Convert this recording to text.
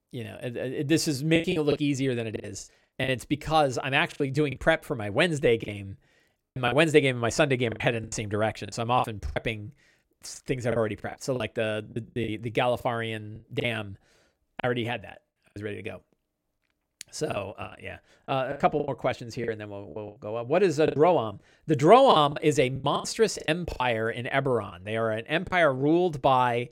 you know it, it, this is making it look easier than it is and it's because i'm actually doing prep for my wednesday game and my wednesday game and my sunday game are heading in the same direction so i'm often prepping things i've already prepped so like the the the, the Galifarian dam i already had that i was ready to go so uh yeah uh, a couple more questions here and then we'll, we'll go up. what is a droam the droam is a monstrous empire in Eberron. they are an empire ruled by